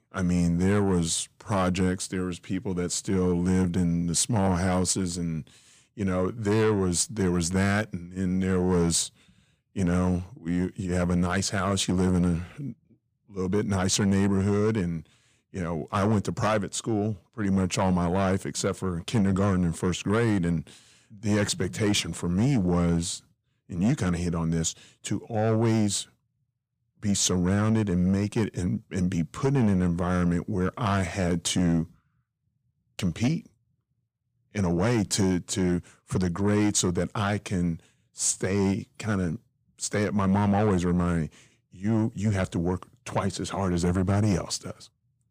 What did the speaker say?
i mean there was projects there was people that still lived in the small houses and you know there was there was that and then there was you know we, you have a nice house you live in a, a little bit nicer neighborhood and you know, I went to private school pretty much all my life except for kindergarten and first grade. And the expectation for me was, and you kind of hit on this, to always be surrounded and make it and, and be put in an environment where I had to compete in a way to, to for the grade so that I can stay kind of stay at my mom always reminding you, you have to work twice as hard as everybody else does.